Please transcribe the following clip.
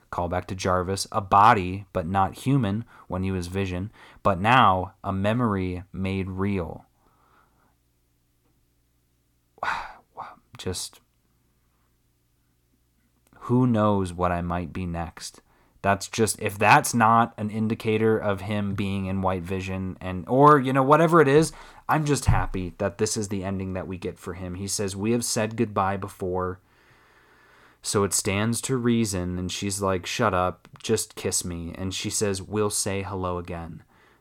call back to jarvis. a body, but not human. when he was vision, but now a memory made real. Just Who knows what I might be next. That's just if that's not an indicator of him being in White Vision and or you know, whatever it is, I'm just happy that this is the ending that we get for him. He says, We have said goodbye before. So it stands to reason and she's like, shut up, just kiss me. And she says, We'll say hello again.